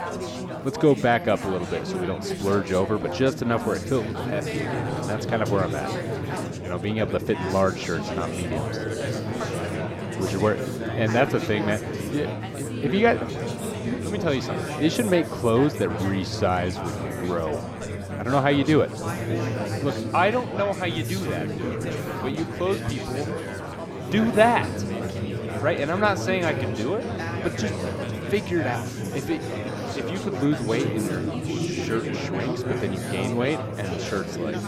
Let's go back up a little bit so we don't splurge over, but just enough where I feel a little hefty again, and that's kind of where I'm at. You know, being able to fit in large shirts and not mediums, which is work. And that's a thing, man. if you got, let me tell you something. They should make clothes that resize when you grow. I don't know how you do it. Look, I don't know how you do that, dude. But you clothes people do that, right? And I'm not saying I could do it, but just figure it out if it. If you could lose weight and your shirt shrinks, but then you gain weight and the shirt's like,